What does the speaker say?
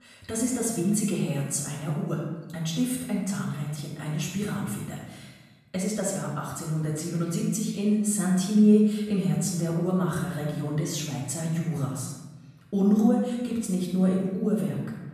das ist das winzige Herz einer Uhr ein Stift, ein Zahnrädchen, eine Spiralfeder. Es ist das Jahr 1877 in Saint-Timier im Herzen der Uhrmacherregion des Schweizer Juras. Unruhe gibt's nicht nur im Uhrwerk.